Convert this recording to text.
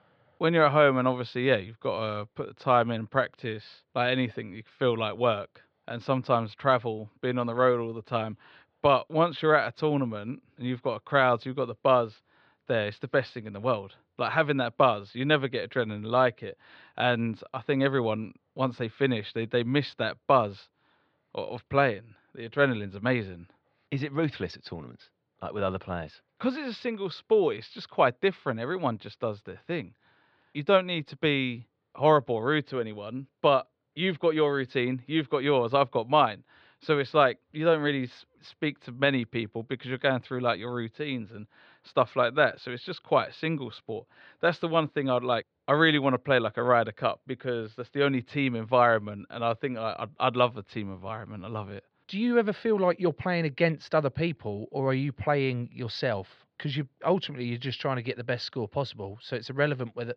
when you're at home and obviously yeah you've got to put the time in practice like anything you feel like work and sometimes travel being on the road all the time but once you're at a tournament and you've got a crowd so you've got the buzz there it's the best thing in the world like having that buzz you never get adrenaline like it and i think everyone once they finish they, they miss that buzz of playing the adrenaline's amazing is it ruthless at tournaments like with other players because it's a single sport it's just quite different everyone just does their thing you don't need to be horrible or rude to anyone but you've got your routine you've got yours i've got mine so, it's like you don't really speak to many people because you're going through like your routines and stuff like that. So, it's just quite a single sport. That's the one thing I'd like. I really want to play like a Ryder Cup because that's the only team environment. And I think I'd love the team environment. I love it. Do you ever feel like you're playing against other people or are you playing yourself? Because you, ultimately, you're just trying to get the best score possible. So, it's irrelevant